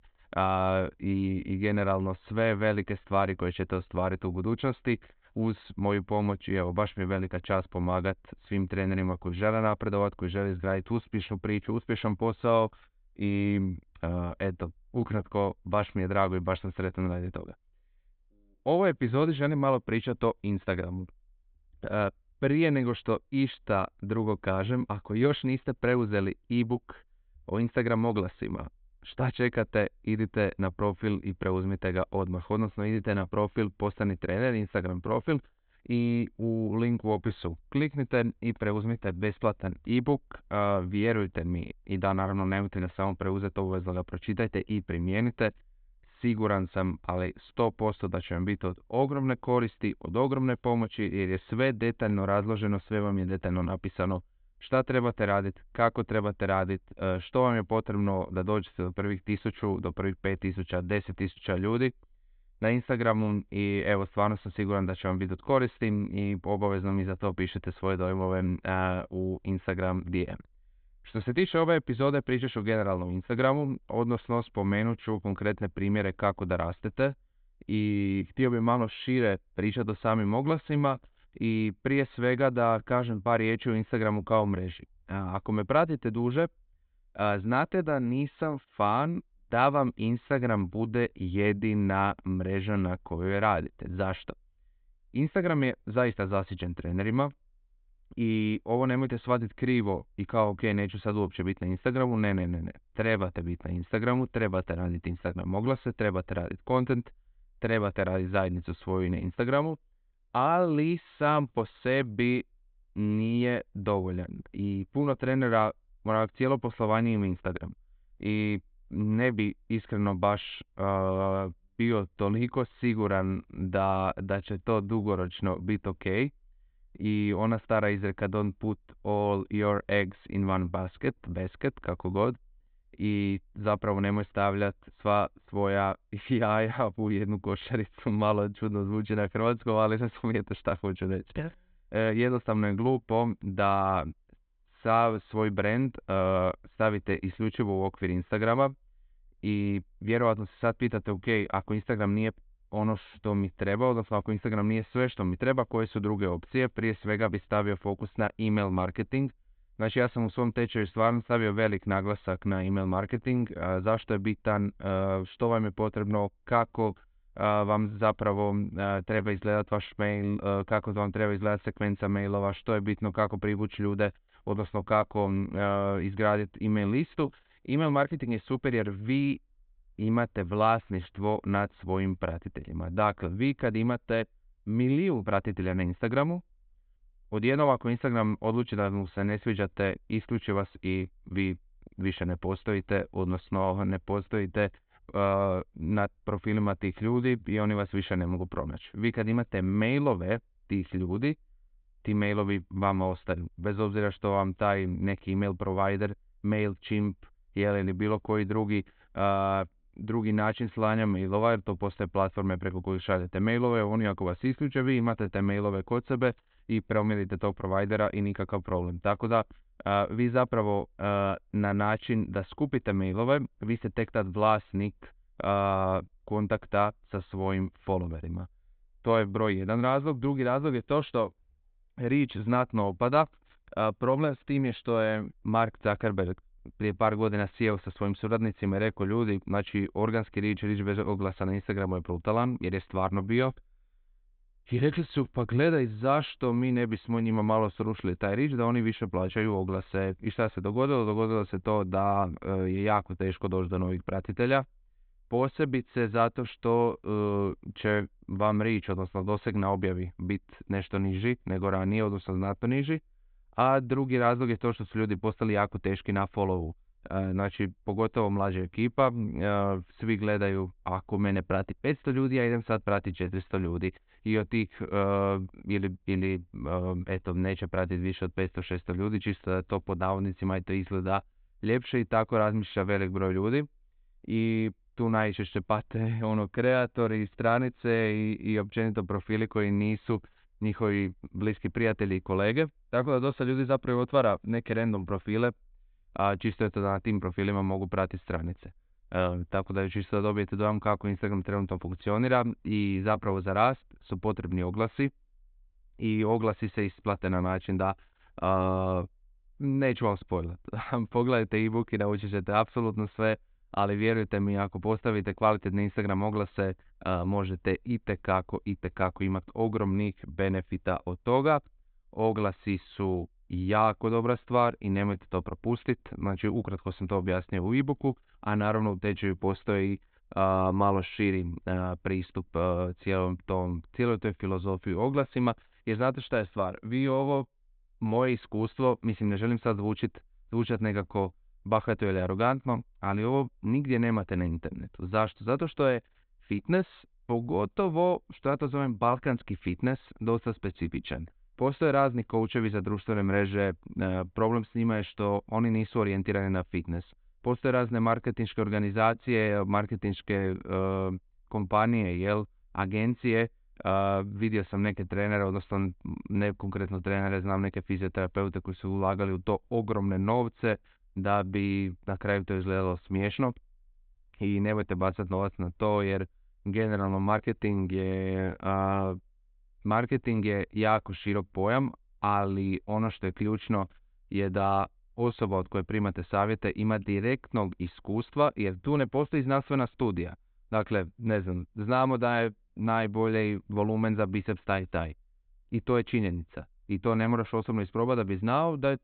i i generalno sve velike stvari koje ćete ostvariti u budućnosti uz moju pomoć. I, evo baš mi je velika čast pomagati svim trenerima koji žele napredovati, koji žele izgraditi uspješnu priču, uspješan posao i a, eto ukratko, baš mi je drago i baš sam sretan radi toga. O ovoj epizodi želim malo pričati o Instagramu. E, prije nego što išta drugo kažem, ako još niste preuzeli e-book o Instagram oglasima, šta čekate idite na profil i preuzmite ga odmah, odnosno idite na profil Postani trener, Instagram profil. I u link u opisu kliknite i preuzmite besplatan e-book. E, vjerujte mi i da naravno nemojte na samo preuzeti obvezno ovaj ga pročitajte i primijenite siguran sam, ali 100% da će vam biti od ogromne koristi, od ogromne pomoći, jer je sve detaljno razloženo, sve vam je detaljno napisano šta trebate raditi, kako trebate raditi, što vam je potrebno da dođete od prvih tisuću, do prvih pet tisuća, deset ljudi na Instagramu i evo stvarno sam siguran da će vam biti od koristi i obavezno mi za to pišete svoje dojmove u Instagram DM. Što se tiče ove epizode, pričaš o generalnom Instagramu, odnosno spomenut ću konkretne primjere kako da rastete i htio bi malo šire pričati o samim oglasima i prije svega da kažem par riječi o Instagramu kao u mreži. Ako me pratite duže, a, znate da nisam fan da vam Instagram bude jedina mreža na kojoj radite. Zašto? Instagram je zaista zasiđen trenerima, i ovo nemojte shvatiti krivo i kao ok, neću sad uopće biti na Instagramu. Ne, ne, ne, ne. Trebate biti na Instagramu, trebate raditi Instagram mogla se, trebate raditi kontent, trebate raditi zajednicu svoju na Instagramu. Ali sam po sebi nije dovoljan. I puno trenera mora, cijelo poslovanje im Instagram. I ne bi iskreno baš uh, bio toliko siguran da, da će to dugoročno biti ok. I ona stara izreka, don't put all your eggs in one basket, basket, kako god, i zapravo nemoj stavljati sva svoja jaja u jednu košaricu, malo čudno zvuči na hrvatskom, ali na šta hoću reći. Yeah. E, jednostavno je glupo da sav svoj brand uh, stavite isključivo u okvir Instagrama i vjerojatno se sad pitate, ok, ako Instagram nije ono što mi treba, odnosno ako Instagram nije sve što mi treba, koje su druge opcije? Prije svega bi stavio fokus na email marketing. Znači ja sam u svom tečaju stvarno stavio velik naglasak na email marketing. Zašto je bitan, što vam je potrebno, kako vam zapravo treba izgledat vaš mail, kako vam treba izgledat sekvenca mailova, što je bitno, kako privući ljude, odnosno kako izgradit email listu. Email marketing je super jer vi imate vlasništvo nad svojim pratiteljima. Dakle, vi kad imate miliju pratitelja na Instagramu, odjedno ako Instagram odluči da mu se ne sviđate, isključi vas i vi više ne postojite, odnosno ne postojite uh, nad profilima tih ljudi i oni vas više ne mogu pronaći. Vi kad imate mailove tih ljudi, ti mailovi vam ostaju. Bez obzira što vam taj neki email provider, mail je ili bilo koji drugi, uh, drugi način slanja mailova jer to postoje platforme preko kojih šaljete mailove oni ako vas isključe vi imate te mailove kod sebe i promijenite tog provajdera i nikakav problem tako da a, vi zapravo a, na način da skupite mailove vi ste tek tad vlasnik a, kontakta sa svojim followerima. to je broj jedan razlog drugi razlog je to što rič znatno opada a, problem s tim je što je mark Zuckerberg prije par godina sjeo sa svojim suradnicima i rekao ljudi, znači organski rič, rič bez oglasa na Instagramu je brutalan jer je stvarno bio. I rekli su, pa gledaj zašto mi ne bismo njima malo srušili taj rič da oni više plaćaju oglase. I šta se dogodilo? Dogodilo se to da e, je jako teško doći do novih pratitelja. Posebice zato što e, će vam rič, odnosno doseg na objavi, biti nešto niži nego ranije, odnosno znatno niži a drugi razlog je to što su ljudi postali jako teški na follow-u. Znači, pogotovo mlađa ekipa, svi gledaju ako mene prati 500 ljudi, ja idem sad prati 400 ljudi i od tih ili, ili eto, neće pratiti više od 500-600 ljudi, čisto da to pod navodnicima i izgleda ljepše i tako razmišlja velik broj ljudi i tu najčešće pate ono kreatori stranice i stranice i, općenito profili koji nisu njihovi bliski prijatelji i kolege, tako da dosta ljudi zapravo otvara neke random profile, a čisto je to da na tim profilima mogu pratiti stranice. E, tako da je čisto da dobijete dojam kako Instagram trenutno funkcionira i zapravo za rast su potrebni oglasi i oglasi se isplate na način da, e, neću vam spojlat. pogledajte ebook i naučit ćete apsolutno sve ali vjerujte mi ako postavite kvalitetne Instagram oglase, a, možete itekako itekako imati ogromnih benefita od toga. Oglasi su jako dobra stvar i nemojte to propustiti. Znači, ukratko sam to objasnio u e-booku. A naravno u tečaju postoji a, malo širi a, pristup cijeloj cijelom toj filozofiji oglasima. Jer znate šta je stvar? Vi ovo moje iskustvo, mislim ne želim sad zvučiti, zvučati nekako. Bahato je arogantno, ali ovo nigdje nemate na internetu. Zašto? Zato što je fitness, pogotovo što ja to zovem balkanski fitness, dosta specifičan. Postoje razni koučevi za društvene mreže, problem s njima je što oni nisu orijentirani na fitness. Postoje razne marketinške organizacije, marketinške uh, kompanije, jel agencije. Uh, vidio sam neke trenere, odnosno ne konkretno trenere, znam neke fizioterapeute koji su ulagali u to ogromne novce da bi na kraju to izgledalo smiješno i nemojte bacati novac na to jer generalno marketing je uh, marketing je jako širok pojam ali ono što je ključno je da osoba od koje primate savjete ima direktnog iskustva jer tu ne postoji znanstvena studija dakle ne znam znamo da je najbolji volumen za biceps taj taj i to je činjenica i to ne moraš osobno isprobati da bi znao da je